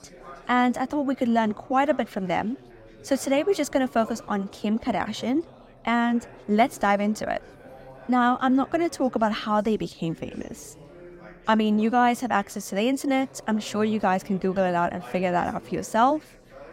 And I thought we could learn quite a bit from them. So today we're just going to focus on Kim Kardashian and let's dive into it. Now, I'm not going to talk about how they became famous. I mean, you guys have access to the internet. I'm sure you guys can Google it out and figure that out for yourself.